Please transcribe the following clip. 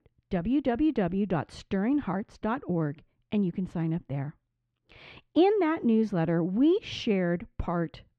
www.stirringhearts.org, and you can sign up there. In that newsletter, we shared part